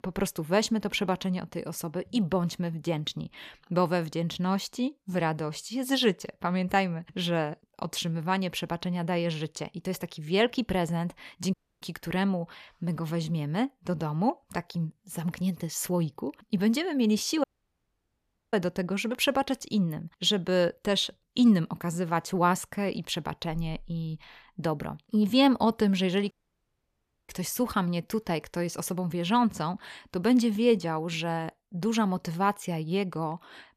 po prostu weźmy to przebaczenie od tej osoby i bądźmy wdzięczni. Bo we wdzięczności, w radości jest życie. Pamiętajmy, że otrzymywanie przebaczenia daje życie. I to jest taki wielki prezent, dzięki któremu my go weźmiemy do domu, w takim zamkniętym w słoiku i będziemy mieli siłę do tego, żeby przebaczać innym. Żeby też... Innym okazywać łaskę i przebaczenie i dobro. I wiem o tym, że jeżeli ktoś słucha mnie tutaj, kto jest osobą wierzącą, to będzie wiedział, że duża motywacja jego